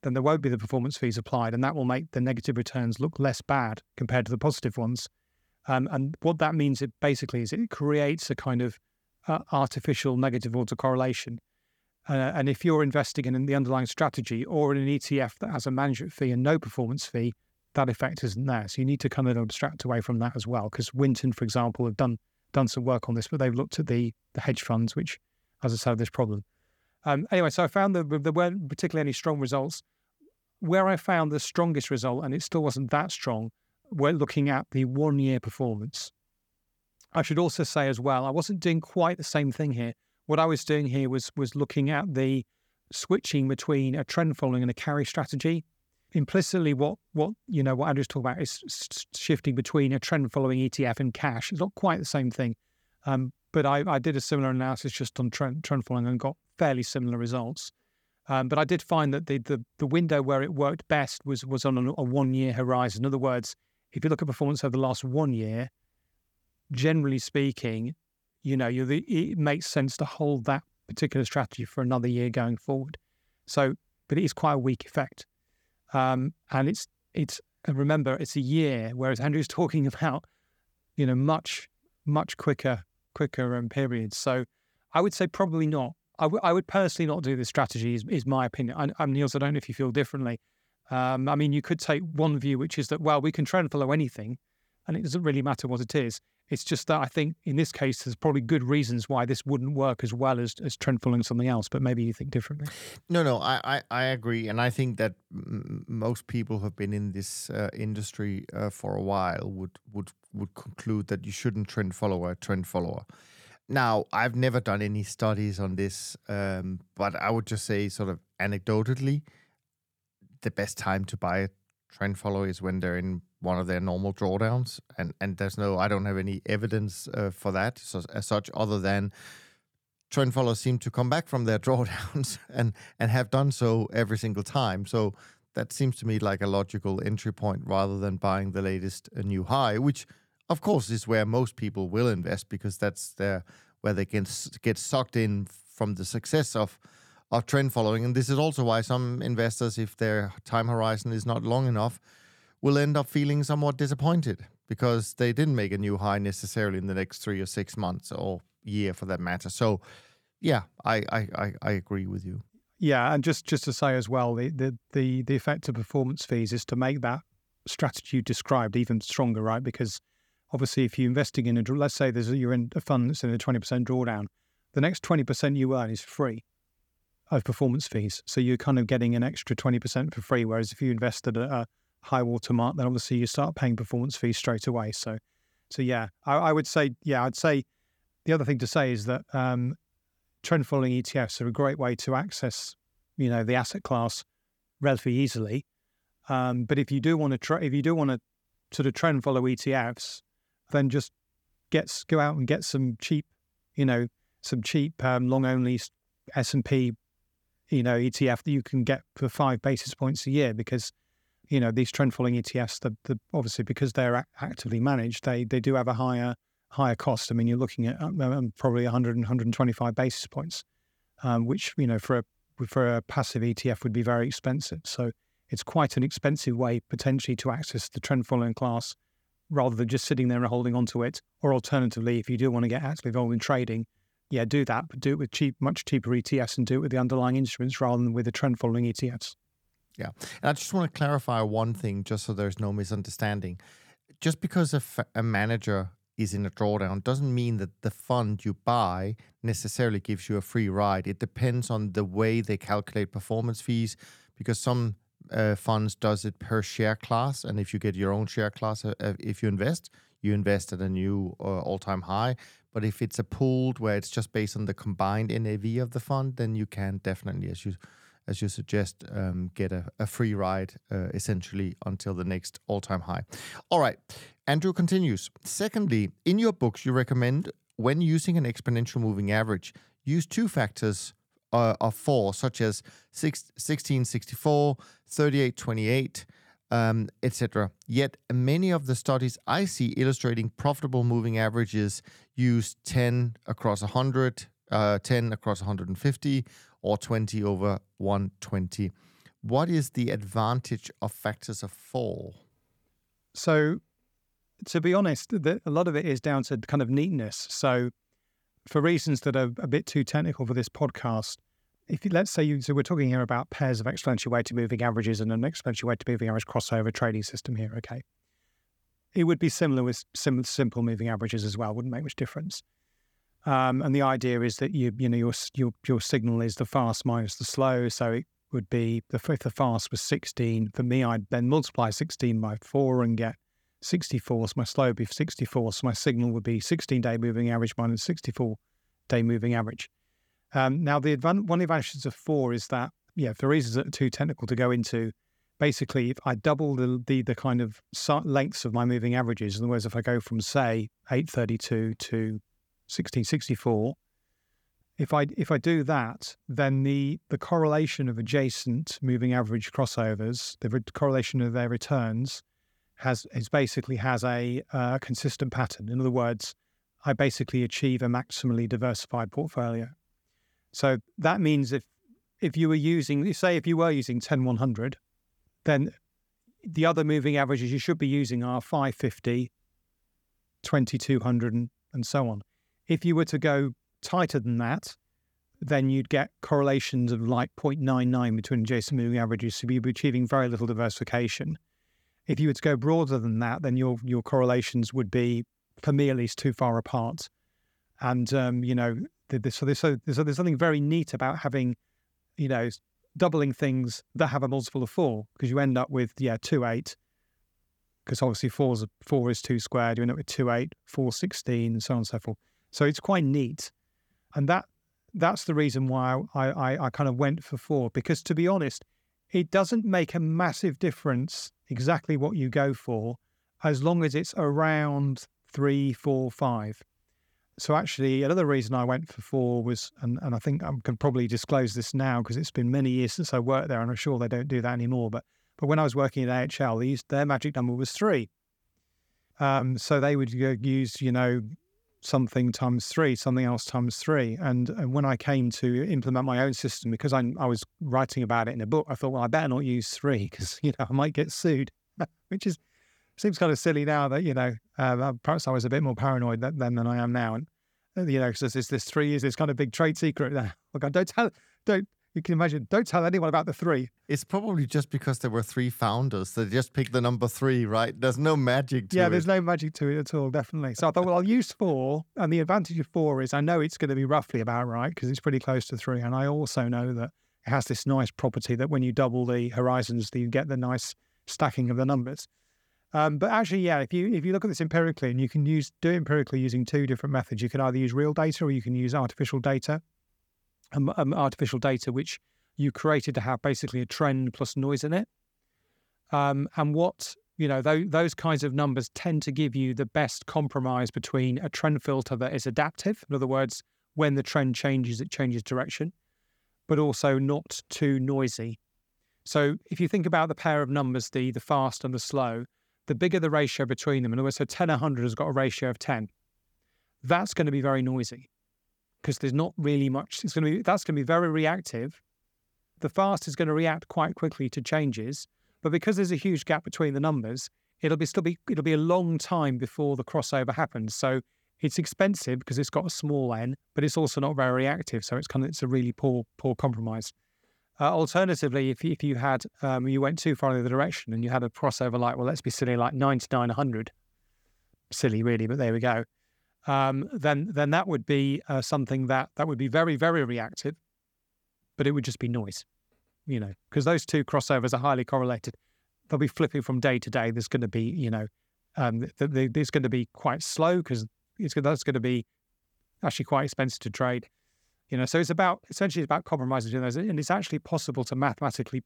then there won't be the performance fees applied, and that will make the negative returns look less bad compared to the positive ones. Um, and what that means it basically is it creates a kind of uh, artificial negative order correlation. Uh, and if you're investing in the underlying strategy or in an ETF that has a management fee and no performance fee, that effect isn't there. So you need to come in and abstract away from that as well. Because Winton, for example, have done Done some work on this, but they've looked at the the hedge funds, which, as I said, this problem. Um, anyway, so I found that there weren't particularly any strong results. Where I found the strongest result, and it still wasn't that strong, we're looking at the one year performance. I should also say, as well, I wasn't doing quite the same thing here. What I was doing here was was looking at the switching between a trend following and a carry strategy. Implicitly, what, what you know, what I just talking about is shifting between a trend following ETF and cash. It's not quite the same thing, um, but I, I did a similar analysis just on trend following and got fairly similar results. Um, but I did find that the, the, the window where it worked best was, was on a one-year horizon. In other words, if you look at performance over the last one year, generally speaking, you know you're the, it makes sense to hold that particular strategy for another year going forward. So but it is quite a weak effect. Um, and it's, it's, remember it's a year, whereas Andrew's talking about, you know, much, much quicker, quicker and periods. So I would say probably not. I would, I would personally not do this strategy is is my opinion. I, I'm Niels, I don't know if you feel differently. Um, I mean, you could take one view, which is that, well, we can try and follow anything and it doesn't really matter what it is. It's just that I think in this case, there's probably good reasons why this wouldn't work as well as, as trend following something else, but maybe you think differently. No, no, I, I, I agree. And I think that m- most people who have been in this uh, industry uh, for a while would, would, would conclude that you shouldn't trend follow a trend follower. Now, I've never done any studies on this, um, but I would just say, sort of anecdotally, the best time to buy a trend follower is when they're in. One of their normal drawdowns. And, and there's no, I don't have any evidence uh, for that as such, other than trend followers seem to come back from their drawdowns and and have done so every single time. So that seems to me like a logical entry point rather than buying the latest a new high, which of course is where most people will invest because that's their, where they can s- get sucked in from the success of, of trend following. And this is also why some investors, if their time horizon is not long enough, Will end up feeling somewhat disappointed because they didn't make a new high necessarily in the next three or six months or year for that matter. So, yeah, I I, I, I agree with you. Yeah, and just, just to say as well, the, the the the effect of performance fees is to make that strategy described even stronger, right? Because obviously, if you're investing in a let's say there's a you're in a fund that's in a twenty percent drawdown, the next twenty percent you earn is free of performance fees. So you're kind of getting an extra twenty percent for free. Whereas if you invested a high watermark then obviously you start paying performance fees straight away so so yeah i, I would say yeah i'd say the other thing to say is that um trend following etfs are a great way to access you know the asset class relatively easily um but if you do want to try if you do want to sort of trend follow etfs then just get go out and get some cheap you know some cheap um, long only s&p you know etf that you can get for 5 basis points a year because you know these trend following ETFs. The, the, obviously, because they're a- actively managed, they they do have a higher higher cost. I mean, you're looking at um, probably 100 and 125 basis points, um, which you know for a, for a passive ETF would be very expensive. So it's quite an expensive way potentially to access the trend following class, rather than just sitting there and holding on to it. Or alternatively, if you do want to get actively involved in trading, yeah, do that, but do it with cheap, much cheaper ETFs and do it with the underlying instruments rather than with the trend following ETFs. Yeah, and I just want to clarify one thing just so there's no misunderstanding. Just because a, f- a manager is in a drawdown doesn't mean that the fund you buy necessarily gives you a free ride. It depends on the way they calculate performance fees because some uh, funds does it per share class, and if you get your own share class, uh, if you invest, you invest at a new uh, all-time high. But if it's a pooled where it's just based on the combined NAV of the fund, then you can definitely issue as you suggest, um, get a, a free ride, uh, essentially, until the next all-time high. All right, Andrew continues. Secondly, in your books, you recommend when using an exponential moving average, use two factors uh, of four, such as 16-64, 38-28, etc. Yet, many of the studies I see illustrating profitable moving averages use 10 across 100, uh, 10 across 150, or twenty over one twenty. What is the advantage of factors of four? So, to be honest, the, a lot of it is down to kind of neatness. So, for reasons that are a bit too technical for this podcast, if you, let's say you, so we're talking here about pairs of exponential weighted moving averages and an exponential weighted moving average crossover trading system here. Okay, it would be similar with sim- simple moving averages as well. Wouldn't make much difference. Um, and the idea is that you you know your your your signal is the fast minus the slow. So it would be the fifth of fast was 16. For me, I'd then multiply 16 by 4 and get 64. So my slow would be 64. So my signal would be 16-day moving average minus 64-day moving average. Um, now, the advan- one of the advantages of 4 is that, yeah, for reasons that are too technical to go into, basically, if I double the, the, the kind of lengths of my moving averages, in other words, if I go from, say, 832 to 1664 if i if i do that then the the correlation of adjacent moving average crossovers the re- correlation of their returns has is basically has a uh, consistent pattern in other words i basically achieve a maximally diversified portfolio so that means if if you were using say if you were using 10 100 then the other moving averages you should be using are 550 2200 and so on if you were to go tighter than that, then you'd get correlations of like 0.99 between Jason moving averages. So you'd be achieving very little diversification. If you were to go broader than that, then your your correlations would be, for me at least, too far apart. And, um, you know, the, the, so, there's, so, there's, so there's something very neat about having, you know, doubling things that have a multiple of four, because you end up with, yeah, two eight, because obviously four is, four is two squared. You end up with two eight, four sixteen, and so on and so forth. So it's quite neat, and that that's the reason why I, I I kind of went for four because to be honest, it doesn't make a massive difference exactly what you go for, as long as it's around three, four, five. So actually, another reason I went for four was, and, and I think I can probably disclose this now because it's been many years since I worked there, and I'm sure they don't do that anymore. But but when I was working at AHL, they used their magic number was three. Um, so they would use you know something times three something else times three and, and when i came to implement my own system because i I was writing about it in a book i thought well i better not use three because you know i might get sued which is seems kind of silly now that you know uh, perhaps i was a bit more paranoid that, then than i am now and you know cause it's, it's this three is this kind of big trade secret there Okay, oh, don't tell don't you can imagine. Don't tell anyone about the three. It's probably just because there were three founders so They just picked the number three, right? There's no magic to yeah, it. Yeah, there's no magic to it at all, definitely. So I thought, well, I'll use four. And the advantage of four is I know it's going to be roughly about right, because it's pretty close to three. And I also know that it has this nice property that when you double the horizons, that you get the nice stacking of the numbers. Um, but actually, yeah, if you if you look at this empirically and you can use do empirically using two different methods. You can either use real data or you can use artificial data. Um, um, artificial data, which you created to have basically a trend plus noise in it, um, and what you know, th- those kinds of numbers tend to give you the best compromise between a trend filter that is adaptive—in other words, when the trend changes, it changes direction—but also not too noisy. So, if you think about the pair of numbers, the the fast and the slow, the bigger the ratio between them, in other words, so ten to hundred has got a ratio of ten. That's going to be very noisy. Because there's not really much it's going to be that's going be very reactive. the fast is going to react quite quickly to changes, but because there's a huge gap between the numbers, it'll be still be it'll be a long time before the crossover happens. so it's expensive because it's got a small n but it's also not very reactive so it's kind of it's a really poor poor compromise uh, alternatively if if you had um, you went too far in the direction and you had a crossover like well, let's be silly like nine to nine hundred silly really, but there we go. Um, then, then that would be uh, something that, that would be very, very reactive, but it would just be noise, you know, because those two crossovers are highly correlated. They'll be flipping from day to day. There's going to be, you know, um, there's the, the, going to be quite slow because that's going to be actually quite expensive to trade, you know. So it's about essentially it's about compromising those, and it's actually possible to mathematically